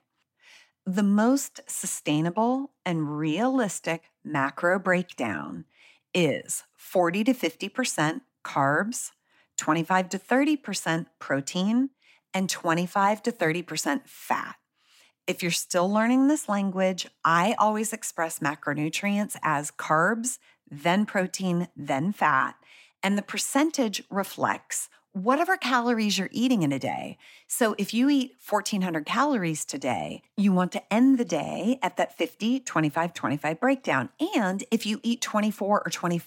The most sustainable and realistic macro breakdown is 40 to 50% carbs, 25 to 30% protein, and 25 to 30% fat. If you're still learning this language, I always express macronutrients as carbs, then protein, then fat, and the percentage reflects whatever calories you're eating in a day. So if you eat 1400 calories today, you want to end the day at that 50 25 25 breakdown. And if you eat 24 or